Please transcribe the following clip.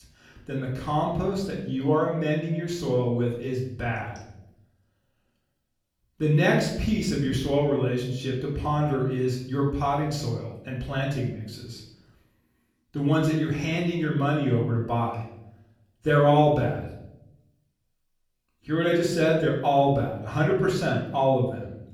then the compost that you are amending your soil with is bad. The next piece of your soil relationship to ponder is your potting soil and planting mixes the ones that you're handing your money over to buy they're all bad hear what i just said they're all bad 100% all of them